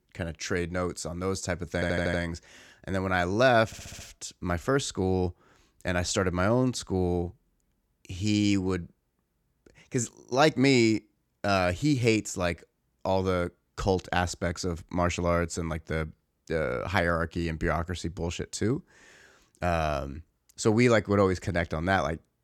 kind of trade notes on those type of things and then when i left my first school and i started my own school he would cuz like me uh he hates like all the cult aspects of martial arts and like the, the hierarchy and bureaucracy bullshit too um so we like would always connect on that like